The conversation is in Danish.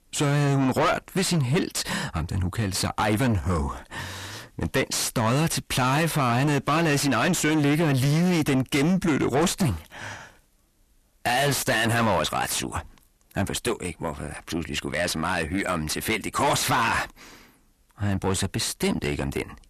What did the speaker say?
så havde hun rørt ved sin helt, om den nu kaldte sig Ivanhoe. Men den stodder til pleje, for han havde bare lavet sin egen søn ligge og lide i den gennemblødte rustning. Alstan, han var også ret sur. Han forstod ikke, hvorfor der pludselig skulle være så meget hy om en tilfældig korsfar. Og han brød sig bestemt ikke om den